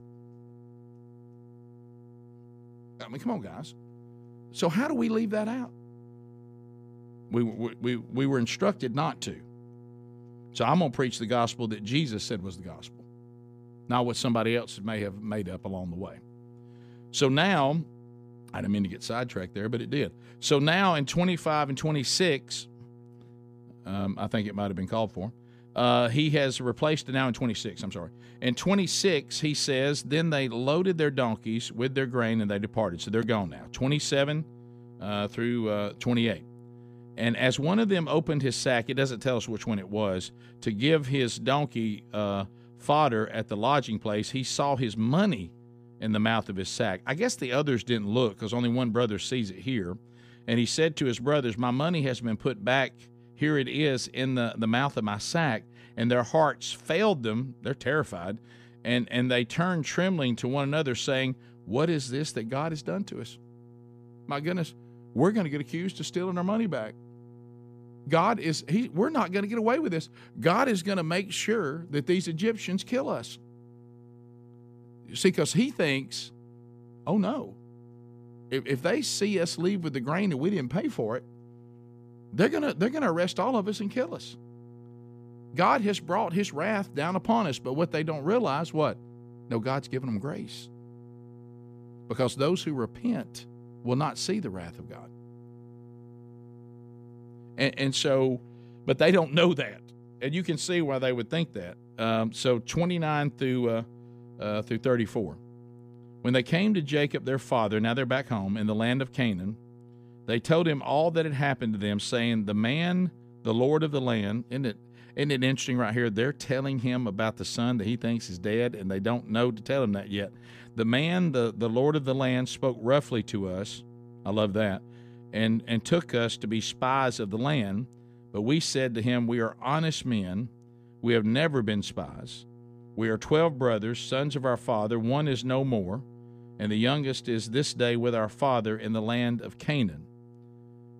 I mean, come on, guys. So, how do we leave that out? We we, we were instructed not to. So, I'm gonna preach the gospel that Jesus said was the gospel, not what somebody else may have made up along the way. So now, I didn't mean to get sidetracked there, but it did. So now, in 25 and 26, um, I think it might have been called for. Uh, he has replaced it now in 26. I'm sorry. In 26, he says, Then they loaded their donkeys with their grain and they departed. So they're gone now. 27 uh, through uh, 28. And as one of them opened his sack, it doesn't tell us which one it was, to give his donkey uh, fodder at the lodging place, he saw his money in the mouth of his sack. I guess the others didn't look because only one brother sees it here. And he said to his brothers, My money has been put back. Here it is in the, the mouth of my sack, and their hearts failed them. They're terrified, and, and they turn trembling to one another, saying, What is this that God has done to us? My goodness, we're gonna get accused of stealing our money back. God is, he? we're not gonna get away with this. God is gonna make sure that these Egyptians kill us. You see, because he thinks, oh no, if, if they see us leave with the grain that we didn't pay for it. They're gonna they're gonna arrest all of us and kill us god has brought his wrath down upon us but what they don't realize what no god's given them grace because those who repent will not see the wrath of god and, and so but they don't know that and you can see why they would think that um, so 29 through uh, uh, through 34 when they came to jacob their father now they're back home in the land of canaan they told him all that had happened to them, saying, The man, the Lord of the land, isn't it, isn't it interesting right here? They're telling him about the son that he thinks is dead, and they don't know to tell him that yet. The man, the, the Lord of the land, spoke roughly to us. I love that. And, and took us to be spies of the land. But we said to him, We are honest men. We have never been spies. We are 12 brothers, sons of our father. One is no more. And the youngest is this day with our father in the land of Canaan.